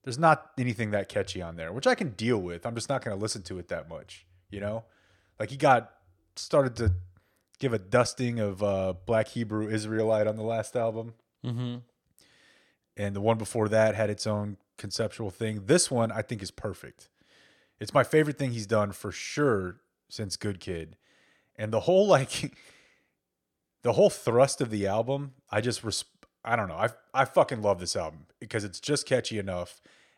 there's not anything that catchy on there which i can deal with i'm just not going to listen to it that much you know like he got started to give a dusting of uh Black Hebrew Israelite on the last album. Mm-hmm. And the one before that had its own conceptual thing. This one I think is perfect. It's my favorite thing he's done for sure since Good Kid. And the whole like the whole thrust of the album, I just resp- I don't know. I I fucking love this album because it's just catchy enough